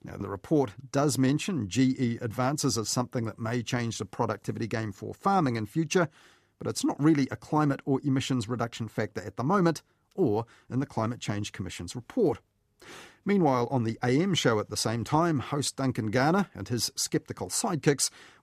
Now, the report does mention GE advances as something that may change the productivity game for farming in future, but it's not really a climate or emissions reduction factor at the moment, or in the Climate Change Commission's report. Meanwhile, on the AM show at the same time, host Duncan Garner and his sceptical sidekicks